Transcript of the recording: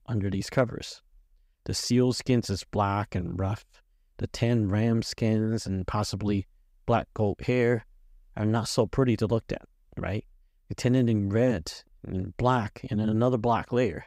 under these covers. The seal skins is black and rough. The tan ram skins and possibly black goat hair are not so pretty to look at, right? The in red and black and then another black layer.